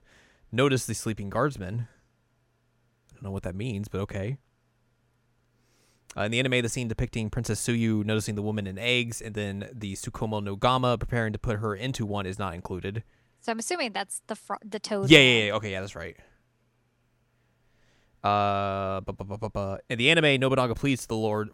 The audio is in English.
noticed the sleeping guardsmen. I don't know what that means, but okay. Uh, in the anime, the scene depicting Princess Suyu noticing the woman in eggs and then the Sukomo no Gama preparing to put her into one is not included. So I'm assuming that's the fr- the toes. Yeah, yeah, yeah, okay, yeah, that's right. Uh bu- bu- bu- bu- bu. in the anime, Nobunaga pleads to the Lord